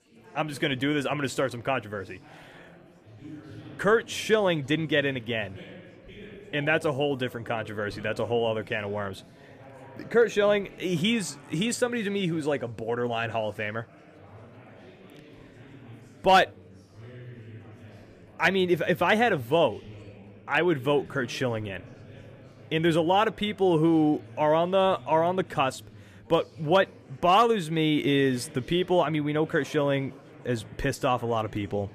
I'm just gonna do this. I'm gonna start some controversy. Kurt Schilling didn't get in again. And that's a whole different controversy. That's a whole other can of worms. Kurt Schilling, he's he's somebody to me who's like a borderline Hall of Famer. But I mean, if if I had a vote, I would vote Kurt Schilling in. And there's a lot of people who are on the are on the cusp, but what bothers me is the people, I mean, we know Kurt Schilling has pissed off a lot of people.